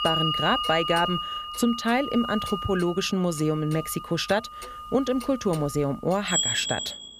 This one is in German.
Grabbeigaben, zum Teil im Anthropologischen Museum in Mexiko-Stadt und im Kulturmuseum Oaxaca-Stadt.